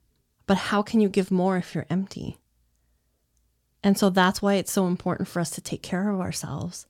but how can you give more if you're empty and so that's why it's so important for us to take care of ourselves